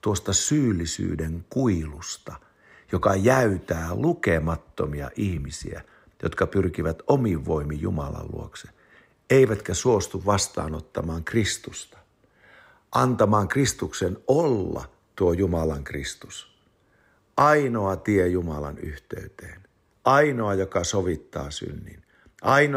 tuosta syyllisyyden kuilusta, joka jäytää lukemattomia ihmisiä, jotka pyrkivät omin voimin Jumalan luokse, eivätkä suostu vastaanottamaan Kristusta, antamaan Kristuksen olla tuo Jumalan Kristus. Ainoa tie Jumalan yhteyteen, ainoa joka sovittaa synnin,